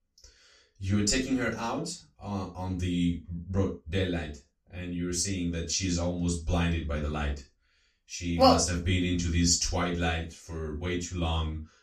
You are taking her out uh, on the broad daylight, and you're seeing that she is almost blinded by the light. She well, must have been into this twilight for way too long,